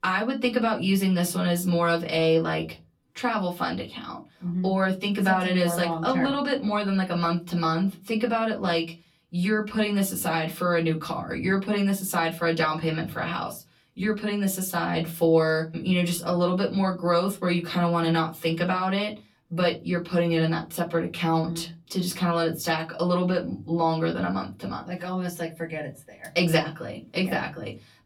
i would think about using this one as more of a like Travel fund account, mm-hmm. or think about Something it as like long-term. a little bit more than like a month to month. Think about it like you're putting this aside for a new car, you're putting this aside for a down payment for a house, you're putting this aside for, you know, just a little bit more growth where you kind of want to not think about it, but you're putting it in that separate account. Mm-hmm. To just kind of let it stack a little bit longer than a month to month. Like almost like forget it's there. Exactly. Exactly. Yeah.